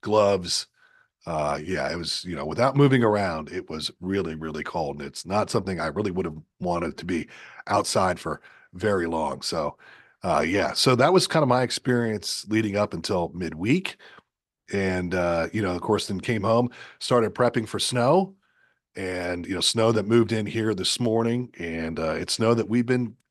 gloves, uh, yeah, it was, you know, without moving around, it was really, really cold. And it's not something I really would have wanted to be outside for very long. So, uh, yeah, so that was kind of my experience leading up until midweek. And, uh, you know, of course, then came home, started prepping for snow and, you know, snow that moved in here this morning. And uh, it's snow that we've been,